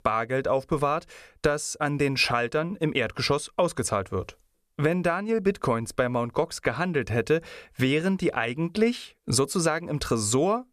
Bargeld aufbewahrt, das an den Schaltern im Erdgeschoss ausgezahlt wird. Wenn Daniel Bitcoins bei Mt. Gox gehandelt hätte, wären die eigentlich sozusagen im Tresor